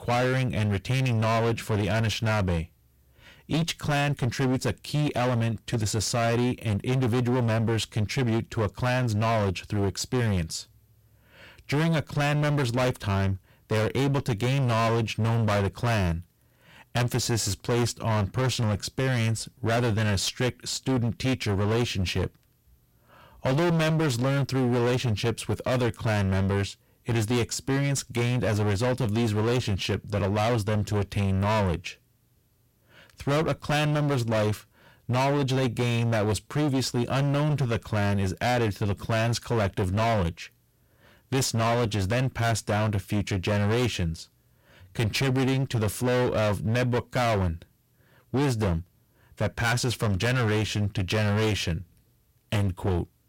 and retaining knowledge for the Anishinaabe. Each clan contributes a key element to the society, and individual members contribute to a clan's knowledge through experience. During a clan member's lifetime, they are able to gain knowledge known by the clan. Emphasis is placed on personal experience rather than a strict student-teacher relationship. Although members learn through relationships with other clan members, it is the experience gained as a result of these relationships that allows them to attain knowledge. Throughout a clan member's life, knowledge they gain that was previously unknown to the clan is added to the clan's collective knowledge. This knowledge is then passed down to future generations, contributing to the flow of Nebukawen, wisdom that passes from generation to generation. End quote.